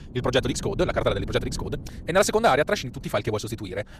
il progetto di Xcode, la cartella del progetto di Xcode, e nella seconda area trascini tutti i file che vuoi sostituire.